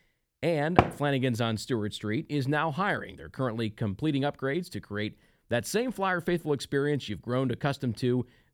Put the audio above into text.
And Flanagan's on Stewart Street is now hiring. They're currently completing upgrades to create that same Flyer Faithful experience you've grown accustomed to